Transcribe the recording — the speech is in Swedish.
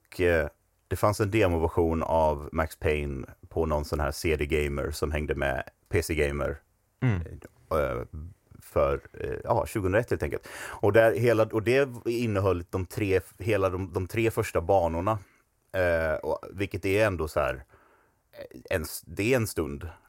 eh, det fanns en demoversion av Max Payne på någon sån här CD-gamer som hängde med PC-gamer. Mm. Äh, för eh, aha, 2001 helt enkelt. Och, där hela, och det innehöll de tre, hela de, de tre första banorna. Eh, och, vilket är ändå såhär... Det är en stund.